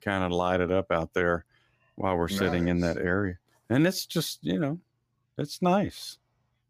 kind of light it up out there while we're nice. sitting in that area. And it's just, you know, it's nice.